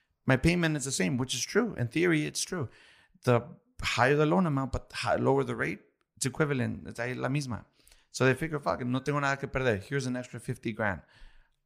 my payment is the same, which is true in theory. It's true; the higher the loan amount, but the higher, lower the rate, it's equivalent. It's like, la misma. So they figure, fuck it, no tengo nada que perder. Here's an extra 50 grand.